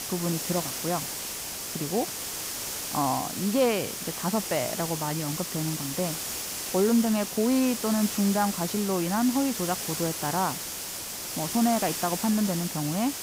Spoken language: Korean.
부분이 들어갔고요 그리고. 어 이게 이제 다섯 배라고 많이 언급되는 건데 언론 등의 고의 또는 중대한 과실로 인한 허위 조작 보도에 따라 뭐 손해가 있다고 판단되는 경우에